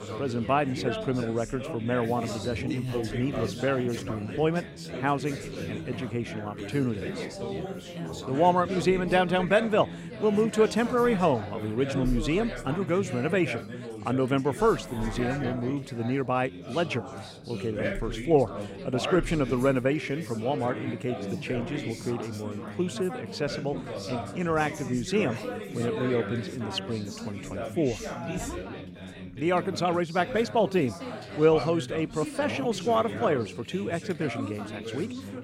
President Biden says criminal records for marijuana possession impose needless barriers to employment, housing, and educational opportunities. The Walmart Museum in downtown Bentonville will move to a temporary home while the original museum undergoes renovation. On November 1st, the museum will move to the nearby Ledger, located on the first floor. A description of the renovation from Walmart indicates the changes will create a more inclusive, accessible, and interactive museum when it reopens in the spring of 2024. The Arkansas Razorback Baseball Team will host a professional squad of players for two exhibition games next week.